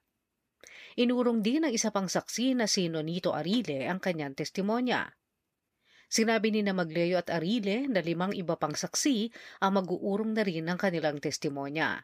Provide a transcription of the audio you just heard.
Inurong din ng isa pang saksi na si Nonito Arile ang kanyang testimonya. Sinabi ni na Magleo at Arile na limang iba pang saksi ang mag-uurong na rin ng kanilang testimonya.